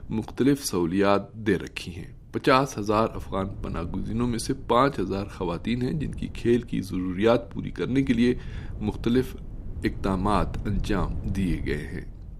مختلف سہولیات دے رکھی ہیں پچاس ہزار افغان پناہ گزینوں میں سے پانچ ہزار خواتین ہیں جن کی کھیل کی ضروریات پوری کرنے کے لیے مختلف اقدامات انجام دیے گئے ہیں